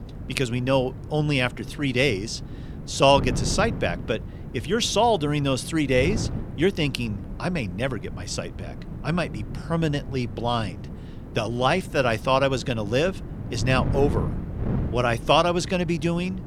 because we know only after three days, Saul gets his sight back. But if you're Saul during those three days, you're thinking, I may never get my sight back. I might be permanently blind. The life that I thought I was going to live is now over. What I thought I was going to be doing,